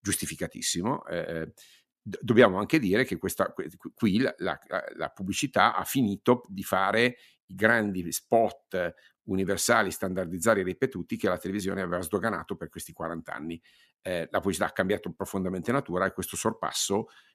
giustificatissimo. Eh, Dobbiamo anche dire che questa, qui la, la, la pubblicità ha finito di fare i grandi spot universali, standardizzati e ripetuti, che la televisione aveva sdoganato per questi 40 anni. Eh, la pubblicità ha cambiato profondamente natura e questo sorpasso